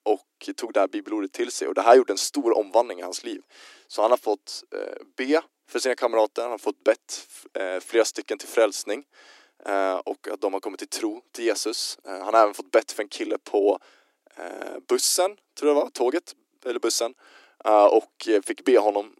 och tog det här bibelordet till sig, och det här gjorde en stor omvandling i hans liv. Så han har fått be för sina kamrater, han har fått bett flera stycken till frälsning, och att de har kommit till tro till Jesus. Han har även fått bett för en kille på bussen, Tror jag var, tåget, Eller bussen. och fick be honom.